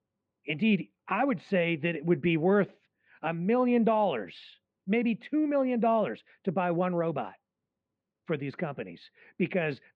Indeed, i would say that it would be worth a million dollars maybe 2 million dollars to buy one robot for these companies because